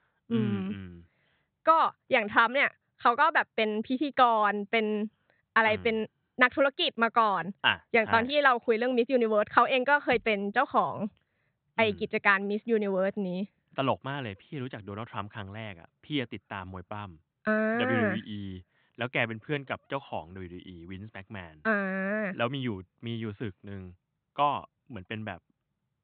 ืมก็อย่างทรัมป์เนี่ยเขาก็แบบเป็นพิธีกรเป็นอะไรเป็นนักธุรกิจมาก่อนอย่างตอนที่เราคุยเรื่องมิสยูนิเวิร์สเขาเองก็เคยเป็นเจ้าของไอ้กิจการมิสยูนิเวิร์สนี้ตลกมากเลยพี่รู้จักโดนัลด์ทรัมป์ครั้งแรกอ่ะพี่ติดตามมวยปั้ม WWE แล้วแกเป็นเพื่อนกับเจ้าของ WWE วินส์แบ็กแมนแล้วมีอยู่มีอยู่ศึกหนึ่งก็เหมือนเป็นแบบ